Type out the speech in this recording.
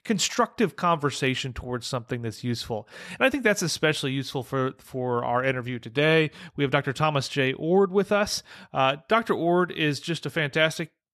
constructive conversation towards something that's useful. And I think that's especially useful for, for our interview today. We have Dr. Thomas J. Ord with us. Uh, Dr. Ord is just a fantastic